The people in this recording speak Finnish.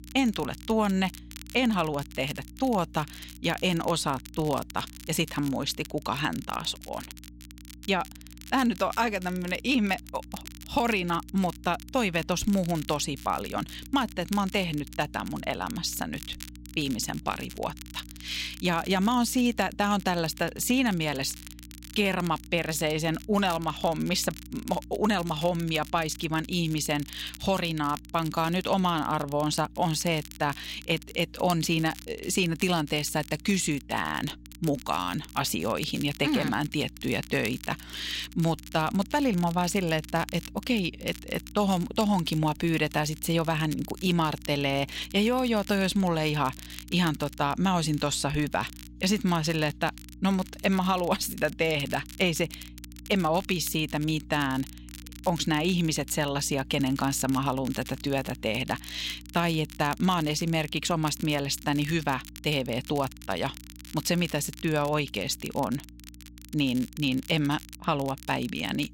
en tule tuonne, en halua tehdä tuota ja en osaa tuota. Ja sitten hän muisti, kuka hän taas on. Ja tähän nyt on aika tämmöinen ihme horina, mutta toi muhun tosi paljon. Mä että mä oon tehnyt tätä mun elämässä nyt viimeisen pari vuotta. Ja, ja mä oon siitä, tämä on tällaista siinä mielessä kermaperseisen unelmahommissa, unelmahommia paiskivan ihmisen horinaa pankaa nyt omaan arvoonsa, on se, että et, et on siinä, siinä tilanteessa, että kysytään mukaan asioihin ja tekemään mm-hmm. tiettyjä töitä. Mutta, mutta välillä mä oon vaan silleen, että et okei, että et tohon, tohonkin mua pyydetään, sitten se jo vähän niin kuin imartelee. Ja joo, joo, toi olisi mulle ihan, ihan tota, mä olisin tossa hyvä. Ja sitten mä oon silleen, että No mutta en mä halua sitä tehdä. Ei se, en mä opi siitä mitään. Onko nämä ihmiset sellaisia, kenen kanssa mä haluan tätä työtä tehdä? Tai että mä oon esimerkiksi omasta mielestäni hyvä TV-tuottaja, mutta se mitä se työ oikeasti on, niin, niin en mä halua päiviäni